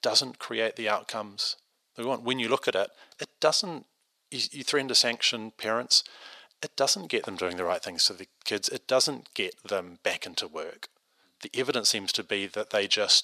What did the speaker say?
doesn't create the outcomes that we want. When you look at it, it doesn't you, you threaten to sanction parents, it doesn't get them doing the right things for the kids. it doesn't get them back into work. the evidence seems to be that they just,